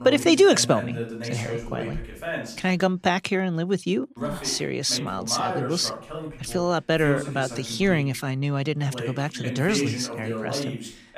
But if they do expel me, said Harry quietly, can I come back here and live with you? Sirius smiled sadly. We'll see. I'd feel a lot better about the hearing if I knew I didn't have to go back to the Dursleys, Harry pressed him.